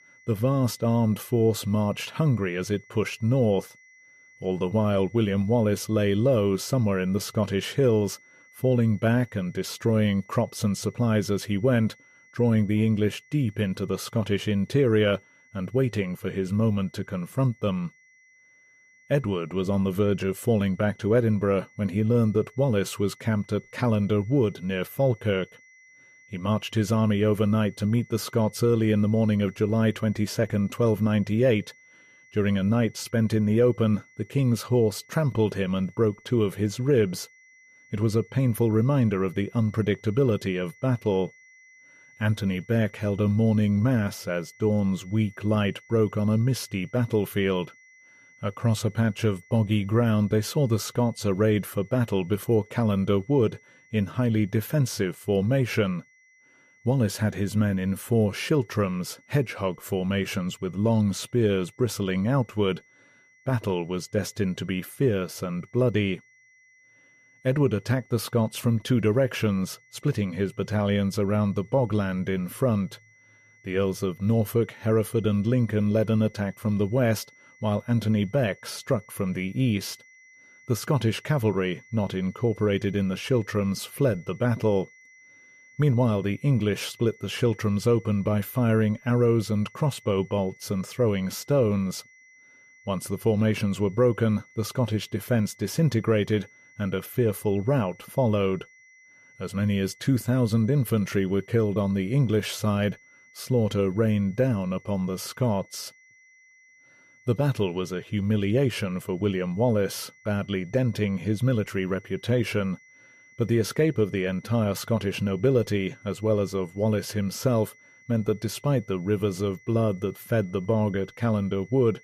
the vast armed force marched hungry as it pushed north, all the while William Wallace lay low somewhere in the Scottish hills, falling back and destroying crops and supplies as he went, drawing the English deep into the Scottish interior and waiting for his moment to confront them. Edward was on the verge of falling back to Edinburgh when he learned that Wallace was camped at Callander Wood near Falkirk. He marched his army overnight to meet the Scots early in the morning of july twenty second twelve ninety eight during a night spent in the open. The king's horse trampled him and broke two of his ribs. It was a painful reminder of the unpredictability of battle. Antony Beck held a morning mass as dawn's weak light broke on a misty battlefield across a patch of boggy ground. They saw the Scots arrayed for battle before Calendar Wood in highly defensive formation. Wallace had his men in four Shiltrums, hedgehog formations with long spears bristling outward. Battle was destined to be fierce and bloody. Edward attacked the Scots from two directions, splitting his battalions around the bogland in front. The Earls of Norfolk, Hereford, and Lincoln led an attack from the west, while Antony Beck struck from the east. The Scottish cavalry, not incorporated in the Shiltrums, fled the battle. Meanwhile the English split the shiltrams open by firing arrows and crossbow bolts and throwing stones. Once the formations were broken, the Scottish defence disintegrated and a fearful rout followed. As many as two thousand infantry were killed on the English side, slaughter rained down upon the Scots. The battle was a humiliation for William Wallace, badly denting his military reputation. But the escape of the entire Scottish nobility as well as of Wallace himself meant that despite the rivers of blood that fed the bog at Callander Wood